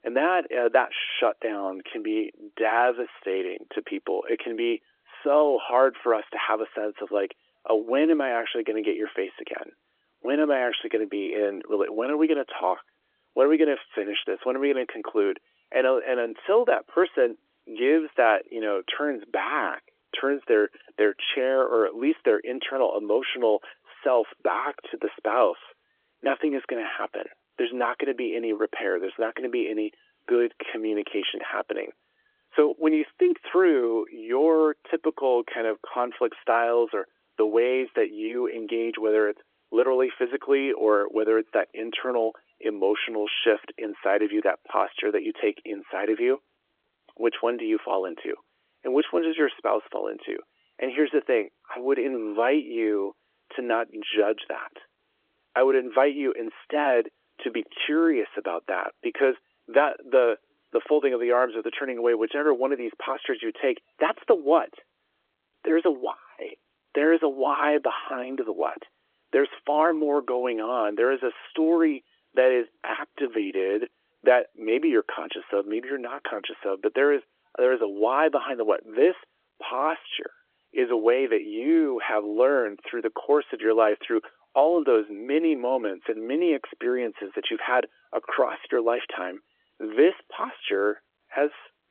and that uh, that shutdown can be devastating to people it can be so hard for us to have a sense of like uh, when am i actually going to get your face again when am i actually going to be in really, when are we going to talk when are we going to finish this when are we going to conclude and, uh, and until that person gives that you know turns back turns their their chair or at least their internal emotional self back to the spouse nothing is going to happen there's not going to be any repair there's not going to be any good communication happening so when you think through your typical kind of conflict styles or the ways that you engage whether it's literally physically or whether it's that internal emotional shift inside of you that posture that you take inside of you which one do you fall into and which one does your spouse fall into and here's the thing i would invite you to not judge that i would invite you instead to be curious about that because that the the folding of the arms or the turning away whichever one of these postures you take that's the what there's a why there is a why behind the what. There's far more going on. There is a story that is activated that maybe you're conscious of, maybe you're not conscious of, but there is, there is a why behind the what. This posture is a way that you have learned through the course of your life, through all of those many moments and many experiences that you've had across your lifetime. This posture has